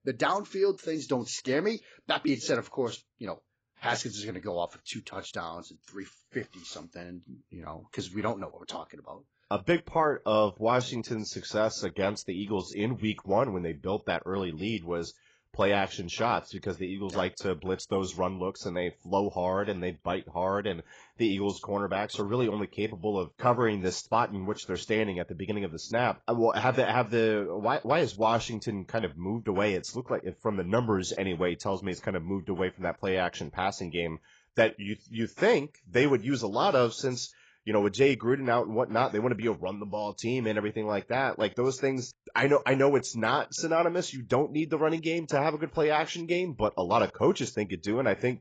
the downfield things don't scare me. That being said, of course, you know Haskins is going to go off with two touchdowns and three fifty something. You know, because we don't know what we're talking about. A big part of Washington's success against the Eagles in Week One, when they built that early lead, was. Play action shots because the Eagles yeah. like to blitz those run looks, and they flow hard and they bite hard. And the Eagles' cornerbacks are really yeah. only capable of covering this spot in which they're standing at the beginning of the snap. Well, have the have the why? Why is Washington kind of moved away? It's looked like from the numbers anyway. Tells me it's kind of moved away from that play action passing game that you you think they would use a lot of since. You know, with Jay Gruden out and whatnot, they want to be a run the ball team and everything like that. Like those things I know I know it's not synonymous. You don't need the running game to have a good play action game, but a lot of coaches think it do. And I think